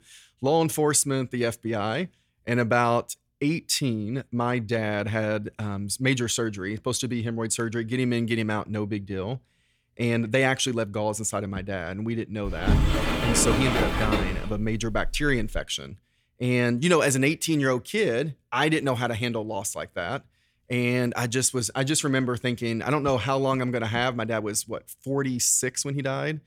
law enforcement, the FBI, and about 18, my dad had um, major surgery, supposed to be hemorrhoid surgery. Get him in, get him out, no big deal. And they actually left galls inside of my dad, and we didn't know that. And so he ended up dying of a major bacteria infection. And you know, as an 18 year- old kid, I didn't know how to handle loss like that and i just was i just remember thinking i don't know how long i'm going to have my dad was what 46 when he died